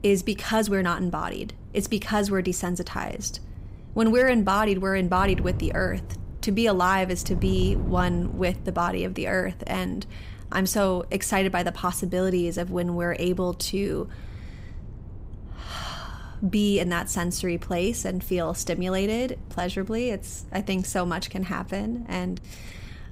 is because we're not embodied. It's because we're desensitized. When we're embodied, we're embodied with the earth. To be alive is to be one with the body of the earth. And I'm so excited by the possibilities of when we're able to be in that sensory place and feel stimulated pleasurably it's i think so much can happen and